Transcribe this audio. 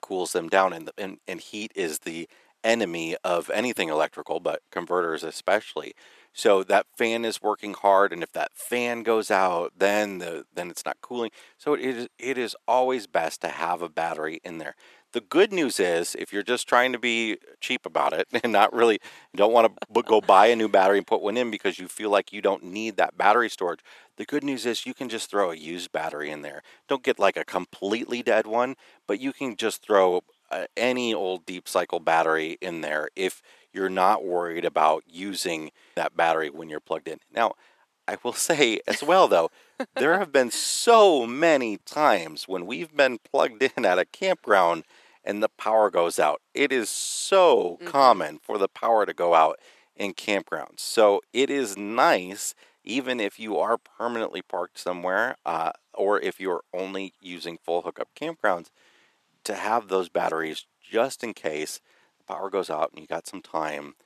cools them down, and, and, and heat is the enemy of anything electrical, but converters especially. So that fan is working hard, and if that fan goes out, then the, then it's not cooling. So it is it is always best to have a battery in there. The good news is, if you're just trying to be cheap about it and not really don't want to go buy a new battery and put one in because you feel like you don't need that battery storage. The good news is, you can just throw a used battery in there. Don't get like a completely dead one, but you can just throw any old deep cycle battery in there if you're not worried about using that battery when you're plugged in. Now, I will say as well, though, there have been so many times when we've been plugged in at a campground and the power goes out. It is so mm-hmm. common for the power to go out in campgrounds. So it is nice. Even if you are permanently parked somewhere, uh, or if you're only using full hookup campgrounds, to have those batteries just in case the power goes out and you got some time